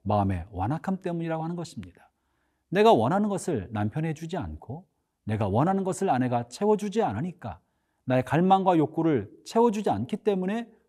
마음의 완악함 때문이라고 하는 것입니다. 내가 원하는 것을 남편해 주지 않고 내가 원하는 것을 아내가 채워주지 않으니까 나의 갈망과 욕구를 채워주지 않기 때문에